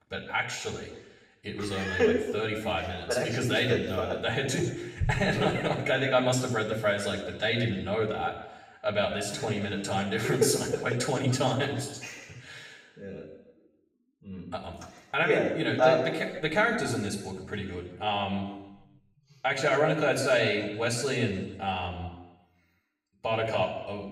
but actually it was only like 35 minutes because they 35. didn't know that they had to and yeah. like, like, I think I must have read the phrase like but they didn't know that about this 20 minute time difference like like 20 times yeah um uh-uh. and i mean yeah. you know the uh, the, ca- the characters in this book are pretty good um Actually, ironically, I'd say Wesley and um, Buttercup are,